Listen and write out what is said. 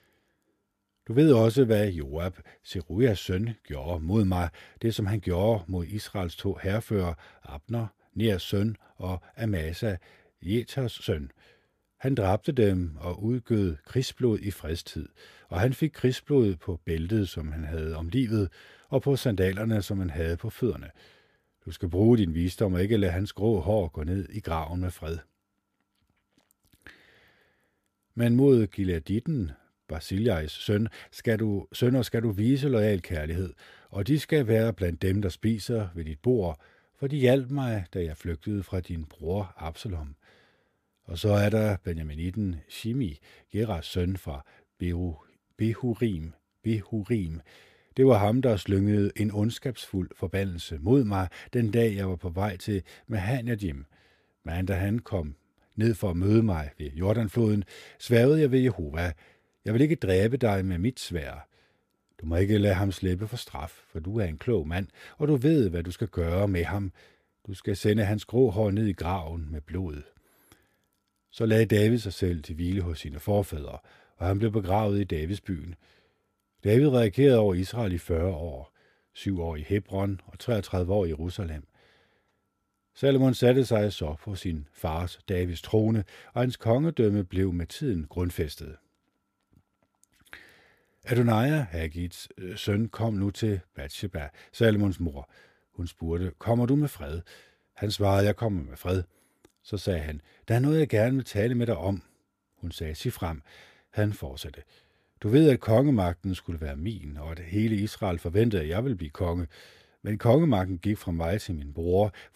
Du ved også, hvad Joab, Seruias søn, gjorde mod mig, det som han gjorde mod Israels to herfører, Abner, Nærs søn og Amasa, Jeters søn, han dræbte dem og udgød krigsblod i fristid, og han fik krigsblodet på bæltet, som han havde om livet, og på sandalerne, som han havde på fødderne. Du skal bruge din visdom og ikke lade hans grå hår gå ned i graven med fred. Men mod Giladitten, Basilias søn, skal du, sønder, skal du vise lojal kærlighed, og de skal være blandt dem, der spiser ved dit bord, for de hjalp mig, da jeg flygtede fra din bror Absalom. Og så er der Benjaminitten Shimi, Geras søn fra Behu, Behurim, Behurim. Det var ham, der slyngede en ondskabsfuld forbandelse mod mig, den dag jeg var på vej til Mahanajim. Men da han kom ned for at møde mig ved Jordanfloden, sværede jeg ved Jehova. Jeg vil ikke dræbe dig med mit svær. Du må ikke lade ham slippe for straf, for du er en klog mand, og du ved, hvad du skal gøre med ham. Du skal sende hans gro ned i graven med blod så lagde David sig selv til hvile hos sine forfædre, og han blev begravet i Davids byen. David reagerede over Israel i 40 år, syv år i Hebron og 33 år i Jerusalem. Salomon satte sig så på sin fars Davids trone, og hans kongedømme blev med tiden grundfæstet. Adonaiah, Haggits søn, kom nu til Bathsheba, Salomons mor. Hun spurgte, kommer du med fred? Han svarede, jeg kommer med fred. Så sagde han, der er noget, jeg gerne vil tale med dig om. Hun sagde, sig frem. Han fortsatte, du ved, at kongemagten skulle være min, og at hele Israel forventede, at jeg ville blive konge. Men kongemagten gik fra mig til min bror,